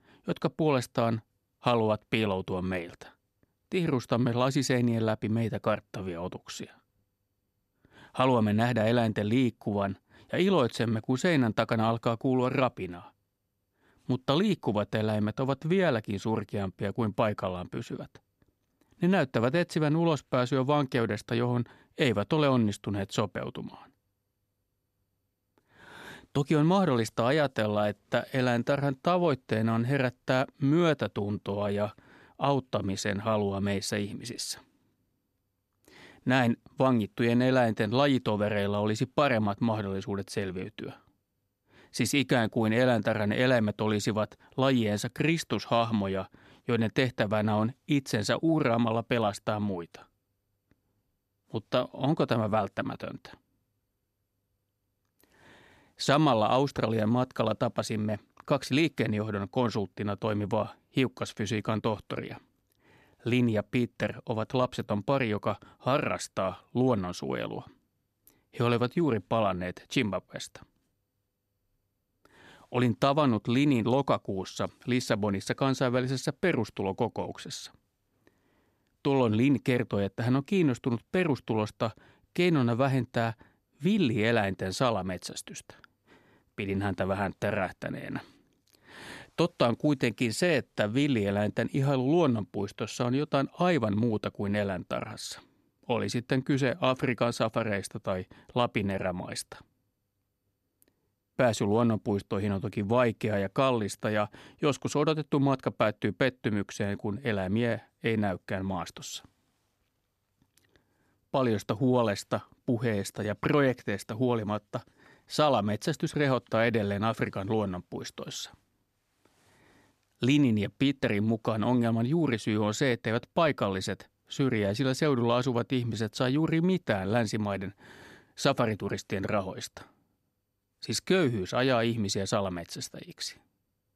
jotka puolestaan haluavat piiloutua meiltä. Tihrustamme lasiseinien läpi meitä karttavia otuksia. Haluamme nähdä eläinten liikkuvan ja iloitsemme, kun seinän takana alkaa kuulua rapinaa. Mutta liikkuvat eläimet ovat vieläkin surkeampia kuin paikallaan pysyvät. Ne näyttävät etsivän ulospääsyä vankeudesta, johon eivät ole onnistuneet sopeutumaan. Toki on mahdollista ajatella, että eläintarhan tavoitteena on herättää myötätuntoa ja auttamisen halua meissä ihmisissä. Näin vangittujen eläinten lajitovereilla olisi paremmat mahdollisuudet selviytyä. Siis ikään kuin eläintarhan eläimet olisivat lajiensa kristushahmoja, joiden tehtävänä on itsensä uhraamalla pelastaa muita. Mutta onko tämä välttämätöntä? Samalla Australian matkalla tapasimme kaksi liikkeenjohdon konsulttina toimivaa hiukkasfysiikan tohtoria. Lin ja Peter ovat lapseton pari, joka harrastaa luonnonsuojelua. He olivat juuri palanneet Chimbapesta. Olin tavannut Linin lokakuussa Lissabonissa kansainvälisessä perustulokokouksessa. Tuolloin Lin kertoi, että hän on kiinnostunut perustulosta keinona vähentää villieläinten salametsästystä pidin häntä vähän tärähtäneenä. Totta on kuitenkin se, että villieläinten ihailu luonnonpuistossa on jotain aivan muuta kuin eläntarhassa. Oli sitten kyse Afrikan safareista tai Lapin erämaista. Pääsy luonnonpuistoihin on toki vaikeaa ja kallista ja joskus odotettu matka päättyy pettymykseen, kun eläimiä ei näykään maastossa. Paljosta huolesta, puheesta ja projekteista huolimatta – Salametsästys rehottaa edelleen Afrikan luonnonpuistoissa. Linin ja Peterin mukaan ongelman juurisyy on se, että eivät paikalliset syrjäisillä seudulla asuvat ihmiset saa juuri mitään länsimaiden safarituristien rahoista. Siis köyhyys ajaa ihmisiä salametsästäjiksi.